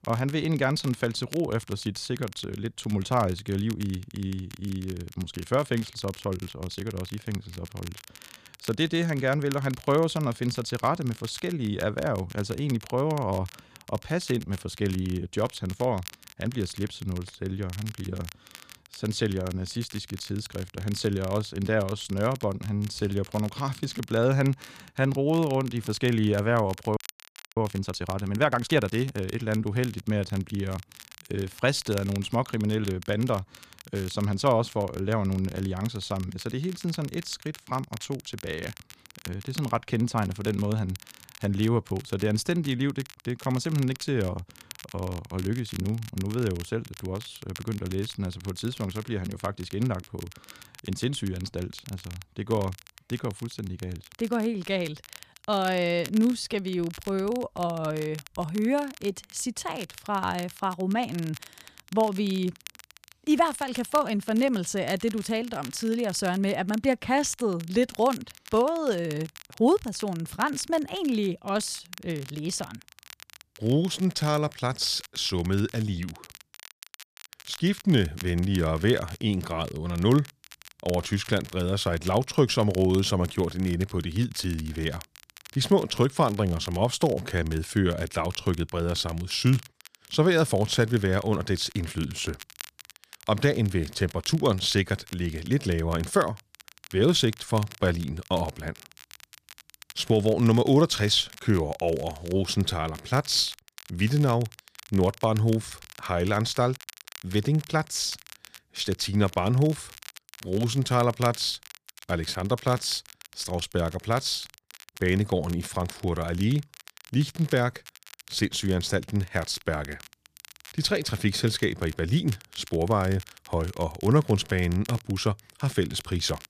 Og han vil en gerne sådan falde til ro efter sit sikkert lidt tumultariske liv i i, i måske før førfængselsopholdet og sikkert også i fængselsopholdet. Så det er det, han gerne vil, og han prøver sådan at finde sig til rette med forskellige erhverv, altså egentlig prøver at, at passe ind med forskellige jobs, han får. Han bliver sælger, han bliver... Han sælger nazistiske tidsskrifter, han sælger også endda også snørebånd, han sælger pornografiske blade, han, han roder rundt i forskellige erhverv og prøver at finde sig til rette. Men hver gang sker der det, et eller andet uheldigt med, at han bliver fristet af nogle småkriminelle bander, som han så også får laver nogle alliancer sammen med. Så det er hele tiden sådan et skridt frem og to tilbage. Det er sådan ret kendetegnende for den måde, han, han lever på. Så det er anstændige liv, det, det kommer simpelthen ikke til at, at, at lykkes endnu. Og nu ved jeg jo selv, at du også er begyndt at læse den. Altså på et tidspunkt, så bliver han jo faktisk indlagt på en tændsygeanstalt. Altså det går, det går fuldstændig galt. Det går helt galt. Og nu skal vi jo prøve at, at høre et citat fra, fra romanen, hvor vi... I hvert fald kan få en fornemmelse af det, du talte om tidligere, Søren, med, at man bliver kastet lidt rundt. Både øh, hovedpersonen frans, men egentlig også øh, læseren. Rusen taler plads summet af liv. Skiftende, og vejr, en grad under nul. Over Tyskland breder sig et lavtryksområde, som har gjort en ende på det hidtidige vejr. De små trykforandringer, som opstår, kan medføre, at lavtrykket breder sig mod syd. Så vejret fortsat vil være under dets indflydelse. Om dagen vil temperaturen sikkert ligge lidt lavere end før. Ved udsigt for Berlin og Opland. Sporvogn nummer 68 kører over Rosenthaler Platz, Wittenau, Nordbahnhof, Heilanstalt, Weddingplatz, Stettiner Bahnhof, Rosenthaler Platz, Alexanderplatz, Strausberger Platz, Banegården i Frankfurter Allee, Lichtenberg, Sindssygeanstalten Hertzberge. De tre trafikselskaber i Berlin, Sporveje, Høj- og Undergrundsbanen og busser har fælles priser.